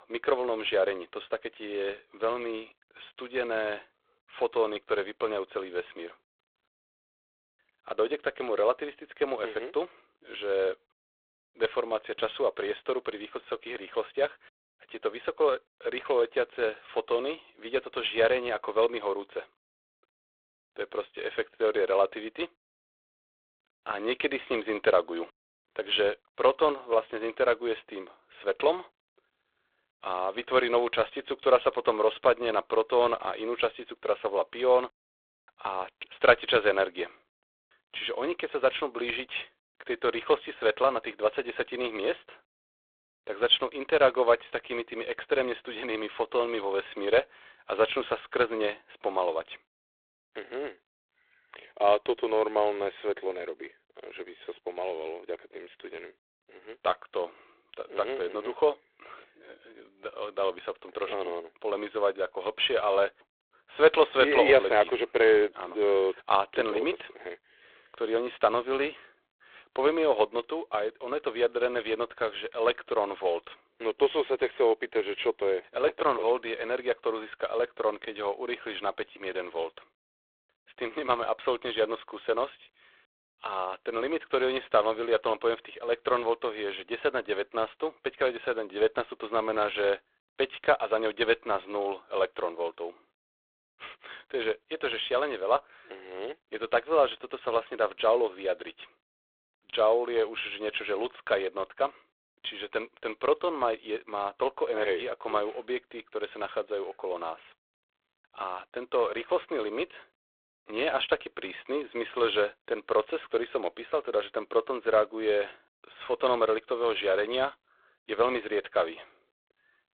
mikrovlnom žiarení. To sú také tie veľmi studené fotóny, ktoré vyplňajú celý vesmír. A dojde k takému relativistickému mm -hmm. efektu, že deformácia času a priestoru pri východcovkých rýchlostiach a tieto vysoko rýchlo letiace fotóny vidia toto žiarenie ako veľmi horúce. To je proste efekt teórie relativity a niekedy s ním zinteragujú. Takže proton vlastne zinteraguje s tým svetlom a vytvorí novú časticu, ktorá sa potom rozpadne na proton a inú časticu, ktorá sa volá pion a stráti čas energie. Čiže oni, keď sa začnú blížiť k tejto rýchlosti svetla na tých 20 desatinných miest, tak začnú interagovať s takými tými extrémne studenými fotónmi vo vesmíre a začnú sa skrzne spomalovať. Mhm. Mm a toto normálne svetlo nerobí, že by sa spomalovalo vďaka tým studeným. Uh -huh. Takto ta, tak uh -huh. jednoducho. Dalo by sa v tom trošku ano, ano. polemizovať ako hlbšie, ale svetlo-svetlo akože a ten limit, o to, hej. ktorý oni stanovili, poviem jeho hodnotu a ono je to vyjadrené v jednotkách, že elektron volt No to som sa ťa chcel opýtať, že čo to je. Elektron volt hoď. je energia, ktorú získa elektron, keď ho urýchliš na 1 volt s tým nemáme absolútne žiadnu skúsenosť. A ten limit, ktorý oni stanovili, ja to len poviem v tých elektronvoltoch, je, že 10 na 19, 5 x 10 na 19, to znamená, že 5 a za ňou 19 nul elektronvoltov. Takže je, je to že šialene veľa. Mm -hmm. Je to tak veľa, že toto sa vlastne dá v džauloch vyjadriť. Džaul je už niečo, že ľudská jednotka. Čiže ten, ten proton má, je, má toľko energií, hey. ako majú objekty, ktoré sa nachádzajú okolo nás. A tento rýchlostný limit... Nie až taký prísny, v zmysle, že ten proces, ktorý som opísal, teda že ten proton zreaguje s fotónom reliktového žiarenia, je veľmi zriedkavý.